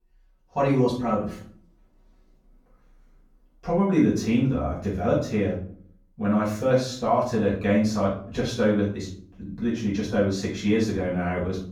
what are you most proud of? Probably the team that I've developed here. When I first started at Gainsight just over, it's literally just over six years ago now, it was